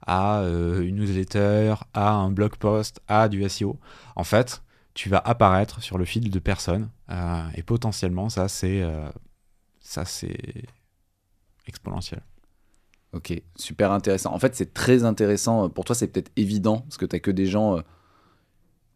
à euh, une newsletter, à un blog post, à du SEO. En fait, tu vas apparaître sur le fil de personnes euh, et potentiellement, ça, c'est euh, ça c'est exponentiel. Ok, super intéressant. En fait, c'est très intéressant. Pour toi, c'est peut-être évident parce que tu n'as que des gens euh,